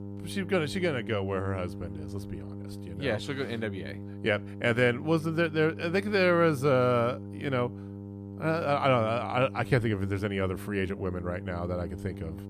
She's gonna. she's gonna go where her husband is. Let's be honest. You know? Yeah, she'll go to NWA. Yep. And then wasn't there, there? I think there was a. You know, I, I don't. Know, I, I can't think of if there's any other free agent women right now that I can think of.